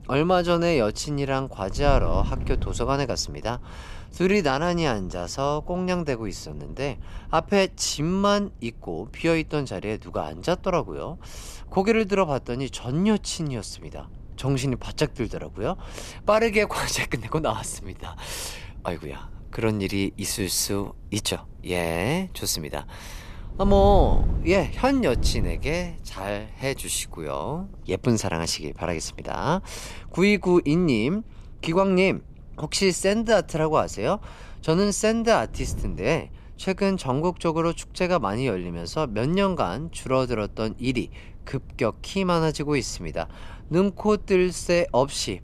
얼마 전에 여친이랑 과제하러 학교 도서관에 갔습니다. 둘이 나란히 앉아서 공냥대고 있었는데, 앞에 집만 있고, 비어 있던 자리에 누가 앉았더라고요. 고개를 들어 봤더니 전 여친이었습니다. 정신이 바짝 들더라고요. 빠르게 과제 끝내고 나왔습니다. 아이고야. 그런 일이 있을 수 있죠. 예, 좋습니다. 아뭐 예, 현 여친에게 잘 해주시고요. 예쁜 사랑하시길 바라겠습니다. 9292님, 기광님, 혹시 샌드아트라고 아세요? 저는 샌드아티스트인데, 최근 전국적으로 축제가 많이 열리면서 몇 년간 줄어들었던 일이 급격히 많아지고 있습니다 눈코 뜰새 없이